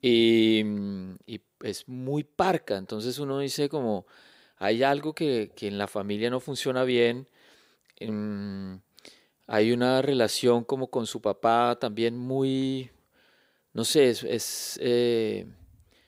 Y, y es muy parca. Entonces uno dice como, hay algo que, que en la familia no funciona bien. Eh, hay una relación como con su papá también muy, no sé, es, es eh,